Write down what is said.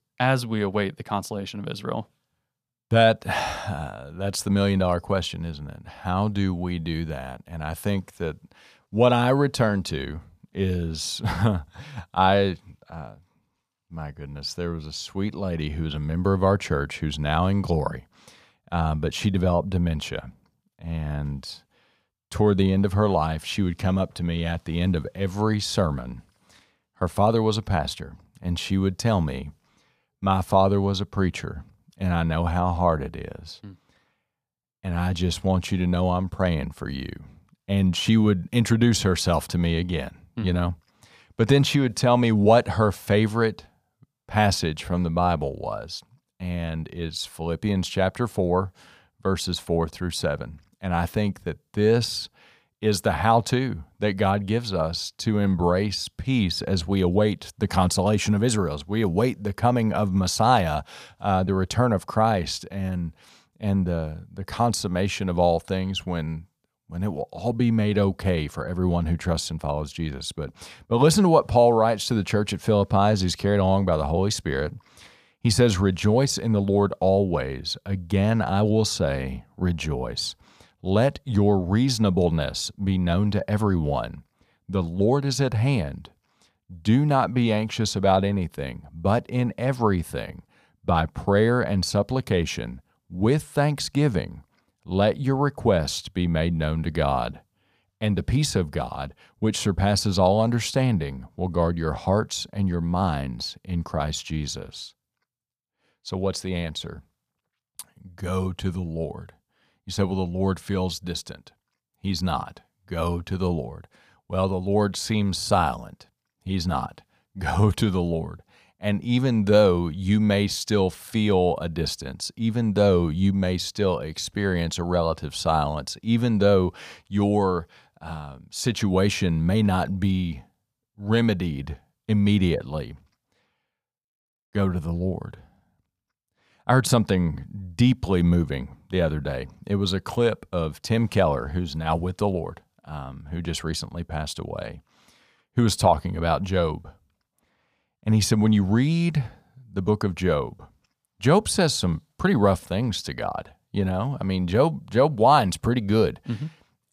as we await the consolation of Israel? That, uh, that's the million dollar question, isn't it? How do we do that? And I think that what I return to is I, uh, my goodness, there was a sweet lady who was a member of our church who's now in glory, uh, but she developed dementia. And toward the end of her life, she would come up to me at the end of every sermon. Her father was a pastor, and she would tell me, My father was a preacher, and I know how hard it is. Mm. And I just want you to know I'm praying for you. And she would introduce herself to me again, Mm. you know? But then she would tell me what her favorite passage from the Bible was, and it's Philippians chapter 4, verses 4 through 7 and i think that this is the how-to that god gives us to embrace peace as we await the consolation of israel's we await the coming of messiah uh, the return of christ and and the the consummation of all things when when it will all be made okay for everyone who trusts and follows jesus but but listen to what paul writes to the church at philippi as he's carried along by the holy spirit he says rejoice in the lord always again i will say rejoice let your reasonableness be known to everyone. The Lord is at hand. Do not be anxious about anything, but in everything, by prayer and supplication, with thanksgiving, let your requests be made known to God. And the peace of God, which surpasses all understanding, will guard your hearts and your minds in Christ Jesus. So, what's the answer? Go to the Lord. You say, well, the Lord feels distant. He's not. Go to the Lord. Well, the Lord seems silent. He's not. Go to the Lord. And even though you may still feel a distance, even though you may still experience a relative silence, even though your uh, situation may not be remedied immediately, go to the Lord. I heard something deeply moving the other day. It was a clip of Tim Keller, who's now with the Lord, um, who just recently passed away, who was talking about Job. And he said, When you read the book of Job, Job says some pretty rough things to God. You know, I mean, Job, Job whines pretty good.